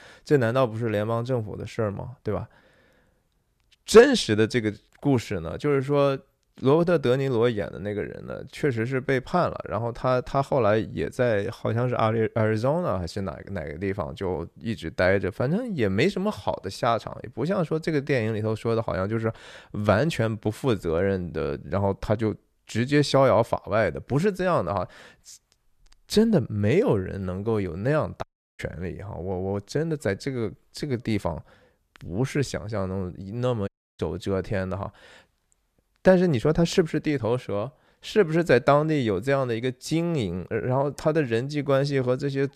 ，这难道不是联邦政府的事儿吗？对吧？真实的这个故事呢，就是说，罗伯特·德尼罗演的那个人呢，确实是被判了，然后他他后来也在好像是阿里、Arizona 还是哪个哪个地方就一直待着，反正也没什么好的下场，也不像说这个电影里头说的，好像就是完全不负责任的，然后他就直接逍遥法外的，不是这样的哈。真的没有人能够有那样大权利哈、啊，我我真的在这个这个地方不是想象中那么一,那么手遮天的哈。但是你说他是不是地头蛇？是不是在当地有这样的一个经营？然后他的人际关系和这些